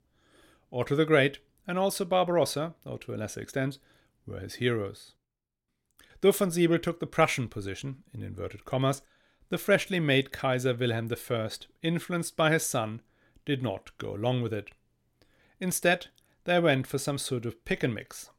otto the great and also barbarossa though to a lesser extent were his heroes though von siebel took the prussian position in inverted commas the freshly made kaiser wilhelm i influenced by his son did not go along with it. Instead, they went for some sort of pick and mix,